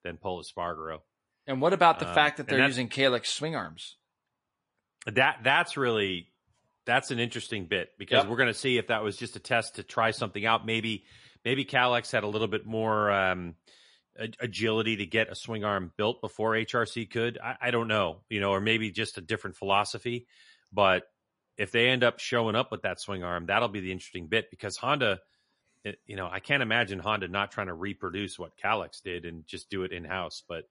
than Polo Spargaro. And what about the uh, fact that they're that, using Kalex swing arms? That that's really that's an interesting bit because yep. we're going to see if that was just a test to try something out maybe maybe calix had a little bit more um, a- agility to get a swing arm built before hrc could I-, I don't know you know or maybe just a different philosophy but if they end up showing up with that swing arm that'll be the interesting bit because honda it, you know i can't imagine honda not trying to reproduce what calix did and just do it in house but